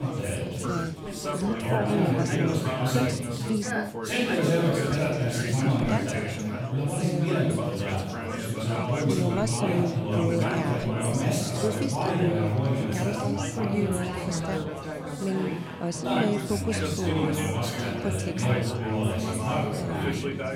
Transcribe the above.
altså lidt eller sådan kunstvisen, øh, hvis man skal sige det på dansk øh, et nummer som både er altså strofisk i den i den gammeldags øh, forstand men også med fokus på øh, på teksten.